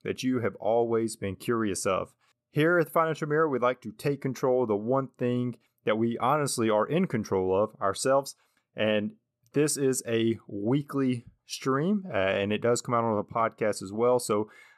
that you have always been curious of here at the financial mirror we'd like to take control of the one thing that we honestly are in control of ourselves and this is a weekly stream uh, and it does come out on the podcast as well so